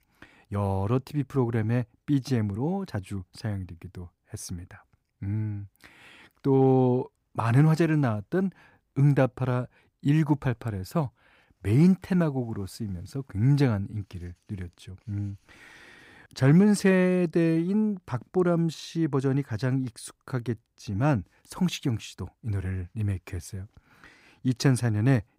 여러 TV 프로그램의 BGM으로 자주 사용되기도 했습니다. 음. 또 많은 화제를 낳았던 응답하라 1988에서 메인 테마곡으로 쓰이면서 굉장한 인기를 누렸죠. 음. 젊은 세대인 박보람 씨 버전이 가장 익숙하겠지만 성시경 씨도 이 노래를 리메이크했어요. 2004년에